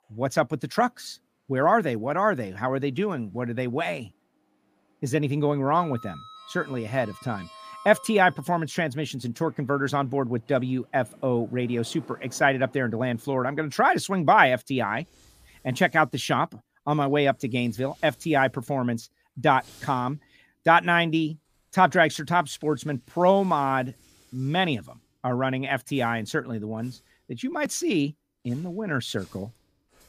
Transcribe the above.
what's up with the trucks, where are they, what are they, how are they doing, what do they weigh, is anything going wrong with them, certainly ahead of time. Fti Performance Transmissions and Torque Converters on board with WFO Radio. Super excited up there in Deland, Florida. I'm going to try to swing by Fti and check out the shop on my way up to Gainesville. FtiPerformance.com. Dot 90, top dragster, top sportsman, pro mod, many of them are running FTI, and certainly the ones that you might see in the winner circle,